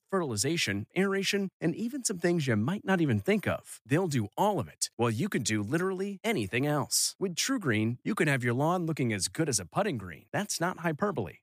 fertilization, aeration, and even some things you might not even think of. They'll do all of it, while well, you can do literally anything else. With True Green, you can have your lawn looking as good as a putting green. That's not hyperbole.